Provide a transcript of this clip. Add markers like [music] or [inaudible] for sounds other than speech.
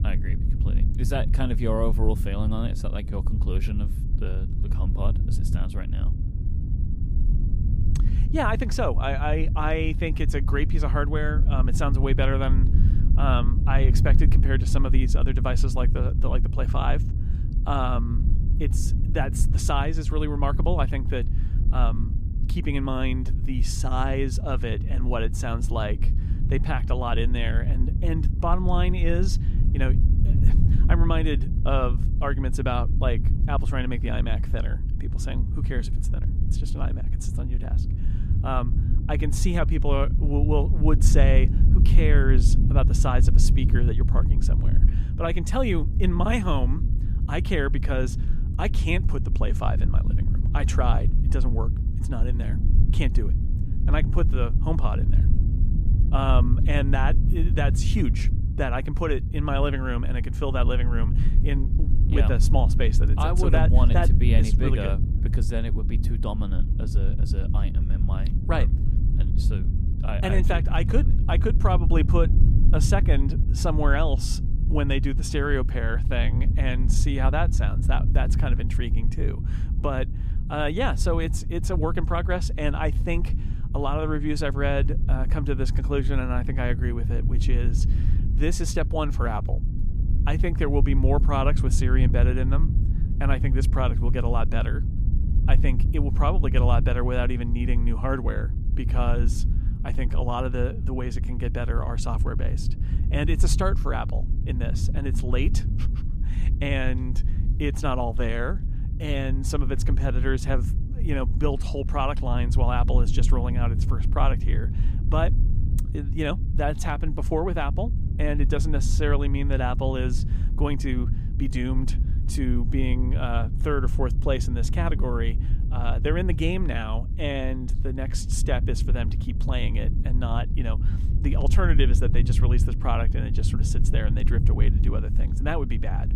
I agree with you completely. Is that kind of your overall feeling on it? Is that like your conclusion of the the HomePod as it stands right now? Yeah, I think so. I I, I think it's a great piece of hardware. Um, it sounds way better than. Um, I expected compared to some of these other devices like the, the like the Play Five, um, it's that's the size is really remarkable. I think that um, keeping in mind the size of it and what it sounds like, they packed a lot in there. and And bottom line is, you know, I'm reminded of arguments about like Apple trying to make the iMac thinner, and people saying, "Who cares if it's thinner? It's just an iMac. It sits on your desk." Um, I can see how people are, w- will would say, "Who cares about the size of a speaker that you're parking somewhere?" But I can tell you, in my home, I care because I can't put the Play Five in my living room. I tried; it doesn't work. It's not in there. Can't do it. And I can put the HomePod in there, um, and that that's huge. That I can put it in my living room, and I can fill that living room in w- yeah. with a small space. That it's I in. wouldn't so that, want it to be any bigger really because then it would be too dominant as a as an item in my right. room. And so, I, and I in think fact, completely. I could I could probably put a second somewhere else when they do the stereo pair thing and see how that sounds. That that's kind of intriguing too. But uh, yeah, so it's it's a work in progress, and I think a lot of the reviews I've read uh, come to this conclusion, and I think I agree with it. Which is, this is step one for Apple. I think there will be more products with Siri embedded in them, and I think this product will get a lot better. I think it will probably get a lot better without even needing new hardware because I think a lot of the, the ways it can get better are software based. And it's a start for Apple in this and it's late [laughs] and it's not all there and some of its competitors have, you know, built whole product lines while Apple is just rolling out its first product here. But you know, that's happened before with Apple and it doesn't necessarily mean that Apple is going to be doomed. To being uh, third or fourth place in this category, uh, they're in the game now, and the next step is for them to keep playing it and not, you know, the alternative is that they just release this product and it just sort of sits there and they drift away to do other things, and that would be bad.